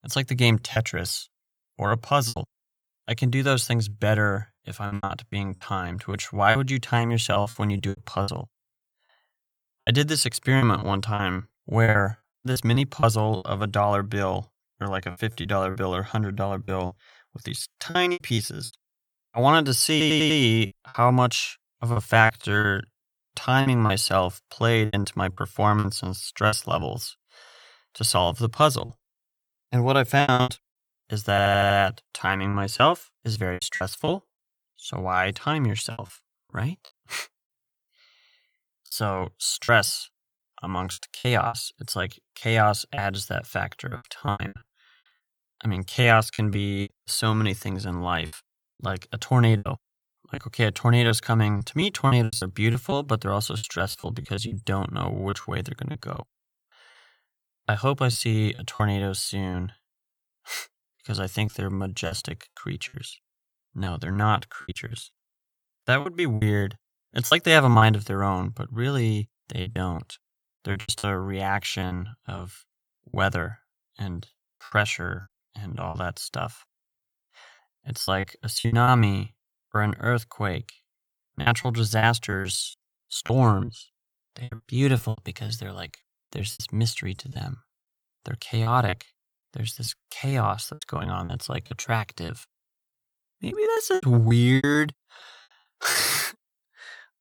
It's like the game Tetris or a puzzle. I can do those things better if I'm not being timed, which why would you time yourself when you do a puzzle? I did this experiment one time where this mini puzzle of a dollar bill. Or like a $50 bill or $100 bill with these tiny pieces. I wanted to see how much of a factor timing myself played into my performance and stress levels to solve the puzzle. And what I found is that timing myself is very stressful. So why time yourself, right? so, stress amongst chaos, it's like chaos adds that factor of time. I mean, chaos can be so many things in life, like a tornado. Like, okay, a tornado's coming. To me, tornadoes are beautiful, but they're also stressful because you don't know which way they're going to go. I hope I see a tornado soon because I think they're majestic creatures. No, they're not creatures. That would be weird. It's like they have a mind of their own, but really they don't. They're just a reaction of weather and pressure and all that stuff. It's like a tsunami or an earthquake. Natural disasters. Storms. They're beautiful because they're like there's this mystery to them. They're chaotic. There's this chaos that's going on that's like attractive. Maybe this is weird.